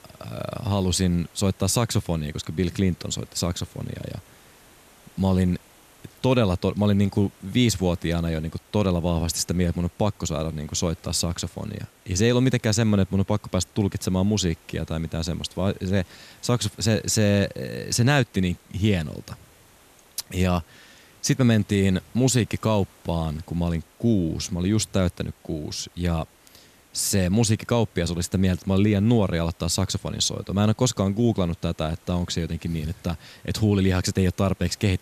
halusin soittaa saksofonia, koska Bill Clinton soitti saksofonia ja mä olin todella, to- mä olin niin kuin viisivuotiaana jo niin kuin todella vahvasti sitä mieltä, että minun on pakko saada niin kuin soittaa saksofonia. Ja se ei ollut mitenkään semmoinen, että mun on pakko päästä tulkitsemaan musiikkia tai mitään semmoista, vaan se, saksof- se, se, se näytti niin hienolta. Ja sitten me mentiin musiikkikauppaan, kun mä olin kuusi. Mä olin just täyttänyt kuusi. Ja se musiikkikauppias oli sitä mieltä, että mä oon liian nuori aloittaa saksofonin soitoa. Mä en ole koskaan googlannut tätä, että onko se jotenkin niin, että, että huulilihakset ei ole tarpeeksi